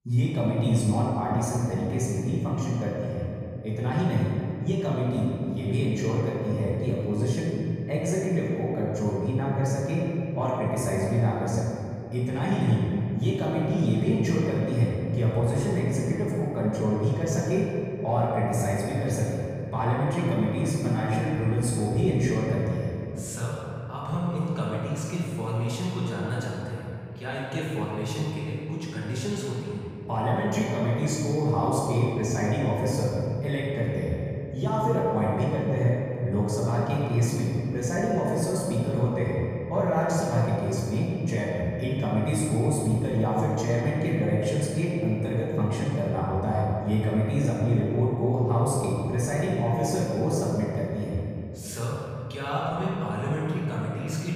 ये committees non partisan तरीके से भी फंक्शन करती है इतना ही नहीं ये कमेटी ये भी इंश्योर करती है कि अपोजिशन एग्जीक्यूटिव को कंट्रोल भी ना कर सके और क्रिटिसाइज भी ना कर सके इतना ही नहीं ये कमेटी ये भी इंश्योर करती है कि अपोजिशन एग्जीक्यूटिव को कंट्रोल भी कर सके और क्रिटिसाइज भी कर सके पार्लियामेंट्री कमिटीज फाइनेंशियल प्रूडेंस को भी इंश्योर करती है सर अब हम इन कमिटीज के फॉर्मेशन को जानना चाहते हैं क्या इनके फॉर्मेशन के लिए कुछ कंडीशंस होती हैं? पार्लियामेंट्री कमिटीज को हाउस के प्रिसाइडिंग ऑफिसर इलेक्ट करते हैं या फिर अपॉइंट भी करते हैं लोकसभा के केस में अपनी रिपोर्ट को हाउस के प्रेसाइडिंग ऑफिसर को सबमिट करती है सर क्या आप हमें पार्लियामेंट्री कमिटीज के